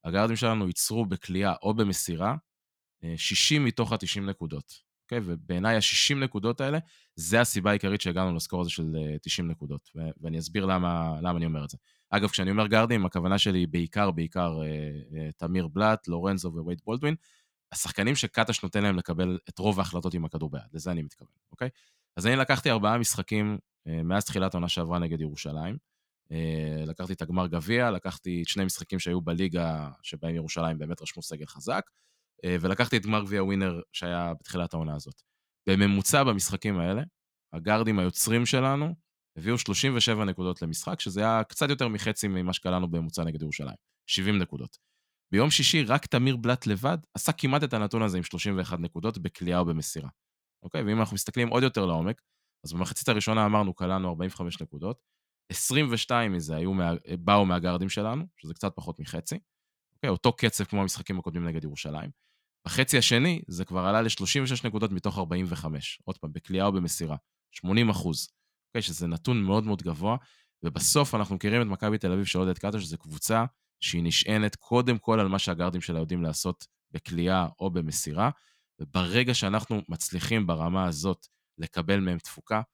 הגארדים שלנו ייצרו בכלייה או במסירה 60 מתוך ה-90 נקודות, אוקיי? ובעיניי ה-60 נקודות האלה, זה הסיבה העיקרית שהגענו לסקור הזה של 90 נקודות, ו- ואני אסביר למה, למה אני אומר את זה. אגב, כשאני אומר גרדים, הכוונה שלי היא בעיקר, בעיקר תמיר בלאט, לורנזו ווייד בולדווין. השחקנים שקטש נותן להם לקבל את רוב ההחלטות עם הכדור בעד, לזה אני מתכוון, אוקיי? אז אני לקחתי ארבעה משחקים מאז תחילת העונה שעברה נגד ירושלים. לקחתי את הגמר גביע, לקחתי את שני משחקים שהיו בליגה שבהם ירושלים באמת רשמו סגל חזק, ולקחתי את גמר גביע ווינר שהיה בתחילת העונה הזאת. בממוצע במשחקים האלה, הגרדים היוצרים שלנו, הביאו 37 נקודות למשחק, שזה היה קצת יותר מחצי ממה שקלענו בממוצע נגד ירושלים. 70 נקודות. ביום שישי רק תמיר בלאט לבד עשה כמעט את הנתון הזה עם 31 נקודות בכלייה או במסירה. אוקיי, ואם אנחנו מסתכלים עוד יותר לעומק, אז במחצית הראשונה אמרנו קלענו 45 נקודות, 22 מזה היו מה... באו מהגרדים שלנו, שזה קצת פחות מחצי. אוקיי? אותו קצב כמו המשחקים הקודמים נגד ירושלים. בחצי השני זה כבר עלה ל-36 נקודות מתוך 45. עוד פעם, בכלייה או במסירה. 80%. אחוז. אוקיי, okay, שזה נתון מאוד מאוד גבוה, ובסוף אנחנו מכירים את מכבי תל אביב של עודד קאטה, שזו קבוצה שהיא נשענת קודם כל על מה שהגרדים שלה יודעים לעשות בכלייה או במסירה, וברגע שאנחנו מצליחים ברמה הזאת לקבל מהם תפוקה,